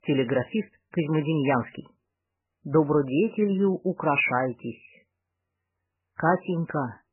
Телеграфист Козьмодемьянский. Добродетелью украшайтесь. Катенька,